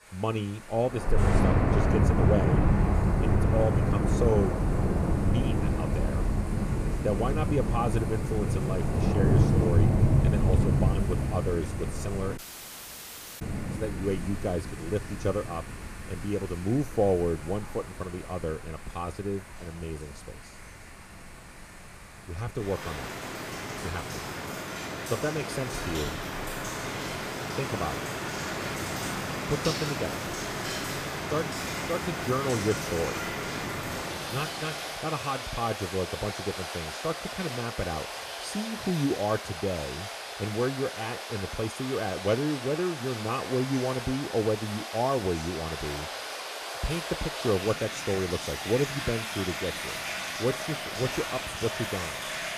money all this different stuff just gets in the way and it's all become so mean out there that why not be a positive influence in life to share your story and then also bond with others with similar so that you you guys could lift each other up and be able to move forward one foot in front of the other in a positive and amazing space we have to work on that we have to so if that makes sense to you think about it put something together start start to journal your story not not not a hodgepodge of like a bunch of different things start to kind of map it out see who you are today and where you're at in the place that you're at whether you're, whether you're not where you want to be or whether you are where you want to be Paint the picture of what that story looks like. What have you been through to get here? What's your what's your ups? What's your downs?